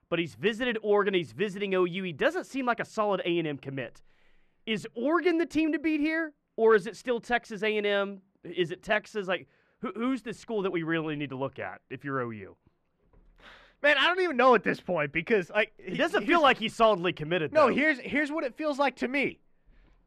but he's visited Oregon, he's visiting OU. He doesn't seem like a solid A and M commit. Is Oregon the team to beat here? Or is it still Texas A and M? Is it Texas? Like, who's the school that we really need to look at? If you're OU, man, I don't even know at this point because like he doesn't feel like he's solidly committed. No, though. here's here's what it feels like to me.